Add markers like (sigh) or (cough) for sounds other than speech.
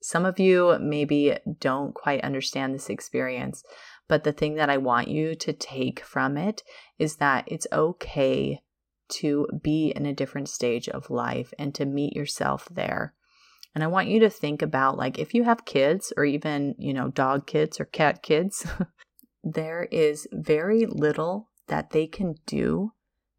some of you maybe don't quite understand this experience, but the thing that I want you to take from it is that it's okay to be in a different stage of life and to meet yourself there. And I want you to think about like if you have kids or even, you know, dog kids or cat kids. (laughs) There is very little that they can do